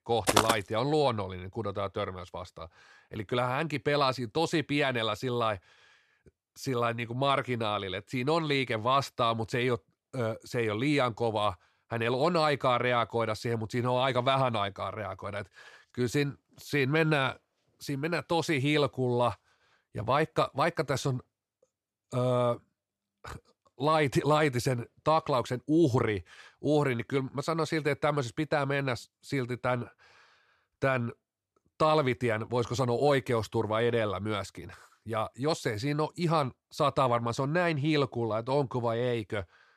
kohti laitia on luonnollinen, kun otetaan törmäys vastaan. Eli kyllä hänkin pelasi tosi pienellä sillä niin kuin marginaalilla, että siinä on liike vastaan, mutta se ei ole, se ei ole liian kovaa. Hänellä on aikaa reagoida siihen, mutta siinä on aika vähän aikaa reagoida. Että kyllä siinä Siinä mennään, siin mennään tosi hilkulla ja vaikka, vaikka tässä on öö, lait, laitisen taklauksen uhri, uhri, niin kyllä mä sanon silti, että tämmöisessä pitää mennä silti tämän, tämän talvitien, voisiko sanoa oikeusturva edellä myöskin. Ja jos ei siinä ole ihan sataa varmaan, se on näin hilkulla, että onko vai eikö,